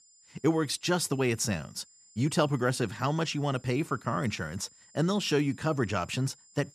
It works just the way it sounds. You tell Progressive how much you want to pay for car insurance, and they'll show you coverage options that